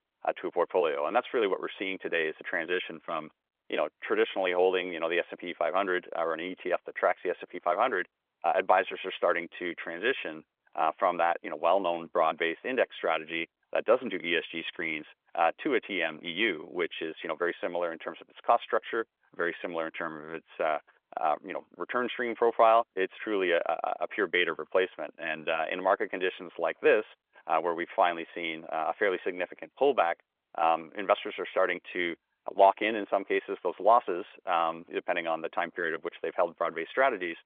uh, to a portfolio. And that's really what we're seeing today is a transition from you know, traditionally holding, you know, the s&p 500 or an etf that tracks the s&p 500, uh, advisors are starting to transition uh, from that, you know, well-known broad-based index strategy that doesn't do esg screens uh, to a tmeu, which is, you know, very similar in terms of its cost structure, very similar in terms of its, uh, uh, you know, return stream profile. it's truly a, a pure beta replacement. and uh, in market conditions like this, uh, where we've finally seen a fairly significant pullback, um, investors are starting to, Lock in, in some cases, those losses um, depending on the time period of which they've held broad-based strategies,